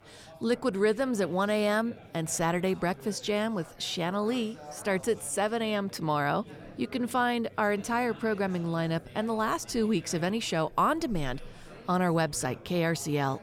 Liquid Rhythms at 1 a.m. and Saturday Breakfast Jam with Shanna Lee starts at 7 a.m. tomorrow. You can find our entire programming lineup and the last two weeks of any show on demand on our website,